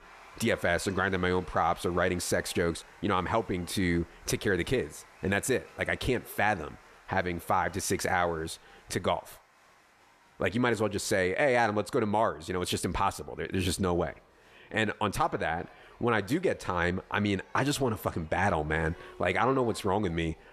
DFS or grinding my own props or writing sex jokes, you know, I'm helping to take care of the kids and that's it. Like, I can't fathom having five to six hours to golf. Like, you might as well just say, hey, Adam, let's go to Mars. You know, it's just impossible. There's just no way. And on top of that, when I do get time, I mean, I just want to fucking battle, man. Like, I don't know what's wrong with me.